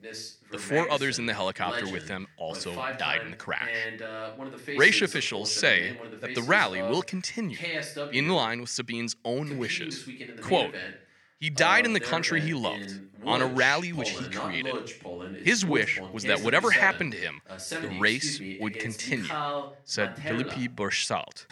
the four others in the helicopter with them also died in the crash race officials say that the rally will continue in line with sabine's own wishes quote he died in the country he loved on a rally which he created his wish was that whatever happened to him the race would continue said philippe Borsalt